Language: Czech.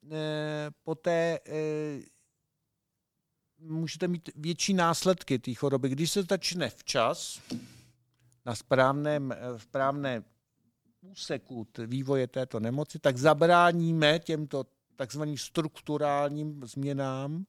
poté můžete mít větší následky té choroby. Když se začne včas na správném, v správném úseku vývoje této nemoci, tak zabráníme těmto Takzvaným strukturálním změnám